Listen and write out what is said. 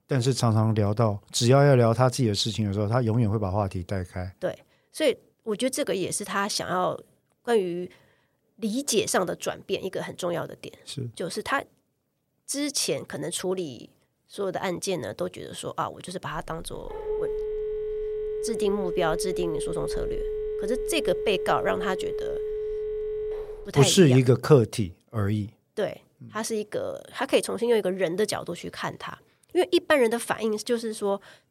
但是常常聊到只要要聊他自己的事情的时候，他永远会把话题带开。对，所以。我觉得这个也是他想要关于理解上的转变一个很重要的点，是就是他之前可能处理所有的案件呢，都觉得说啊，我就是把它当做我制定目标、制定诉讼策略。可是这个被告让他觉得不太一不是一个客体而已，对他是一个，他可以重新用一个人的角度去看他。因为一般人的反应就是说